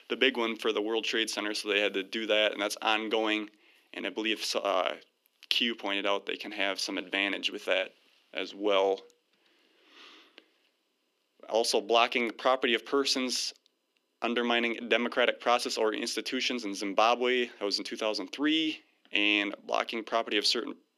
the big one for the World Trade Center, so they had to do that, and that's ongoing, and I believe uh, Q pointed out they can have some advantage with that as well. Also, blocking property of persons, undermining democratic process or institutions in Zimbabwe, that was in 2003. And blocking property of certain